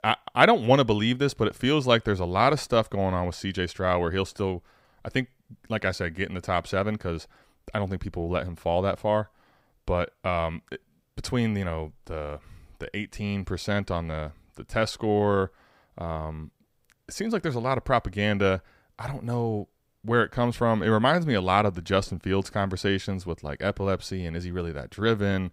I, I don't want to believe this, but it feels like there's a lot of stuff going on with CJ Stroud where he'll still, I think, like I said, get in the top seven. Cause I don't think people will let him fall that far, but um, it, between, you know, the, the 18% on the, the test score, um, it seems like there's a lot of propaganda. I don't know where it comes from. It reminds me a lot of the Justin Fields conversations with like epilepsy. And is he really that driven?